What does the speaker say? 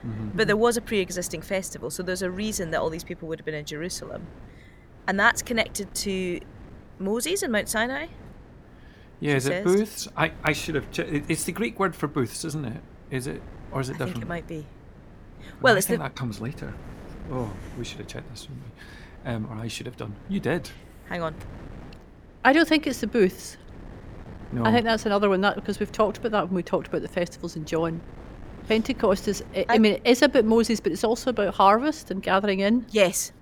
but there was a pre-existing festival so there's a reason that all these people would have been in jerusalem and that's connected to moses and mount sinai yeah is it says. booths i i should have che- it's the greek word for booths isn't it is it or is it I different? think it might be. Well, I, mean, it's I think the... that comes later. So, oh, we should have checked this, from um, or I should have done. You did. Hang on. I don't think it's the booths. No. I think that's another one that because we've talked about that when we talked about the festivals in John. Pentecost is. I, I mean, it is about Moses, but it's also about harvest and gathering in. Yes. Yes.